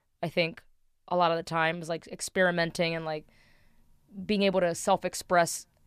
I think. A lot of the time is like experimenting and like being able to self-express